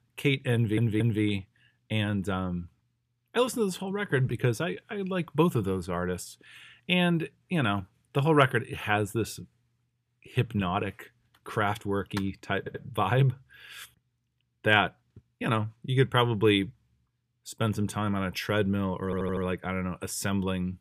kate envy and um, i listened to this whole record because I, I like both of those artists and you know the whole record it has this hypnotic craftwork-y type vibe that you know you could probably Spend some time on a treadmill or, like, I don't know, assembling